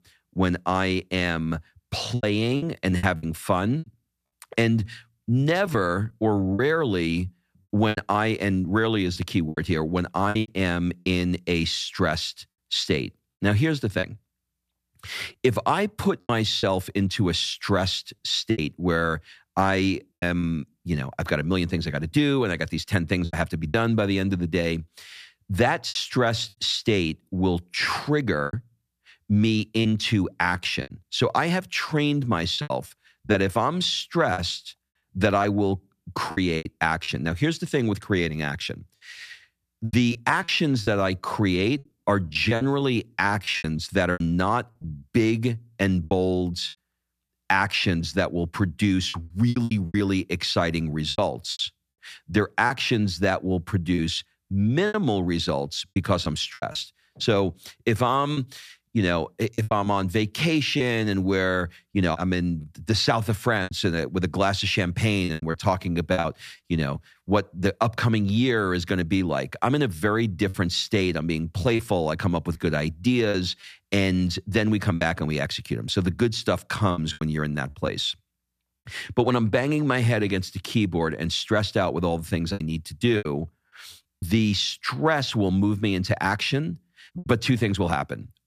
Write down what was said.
when I am playing and having fun and never or rarely when i and rarely is the key word here when i am in a stressed state now here's the thing if i put myself into a stressed state where i am you know i've got a million things i got to do and i got these 10 things i have to be done by the end of the day that stressed state will trigger me into action. So I have trained myself that if I'm stressed that I will create action. Now here's the thing with creating action. The actions that I create are generally actions that are not big and bold actions that will produce really really exciting results. They're actions that will produce minimal results because I'm stressed. So if I'm you know if i'm on vacation and we're you know i'm in the south of france with a glass of champagne and we're talking about you know what the upcoming year is going to be like i'm in a very different state i'm being playful i come up with good ideas and then we come back and we execute them so the good stuff comes when you're in that place but when i'm banging my head against the keyboard and stressed out with all the things i need to do the stress will move me into action but two things will happen